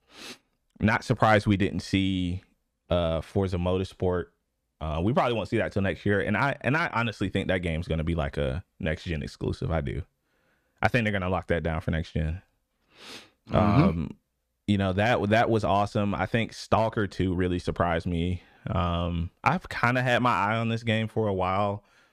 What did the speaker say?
Not surprised we didn't see uh Forza Motorsport. Uh, we probably won't see that till next year and i and i honestly think that game's going to be like a next gen exclusive i do i think they're going to lock that down for next gen mm-hmm. um, you know that that was awesome i think stalker 2 really surprised me um, i've kind of had my eye on this game for a while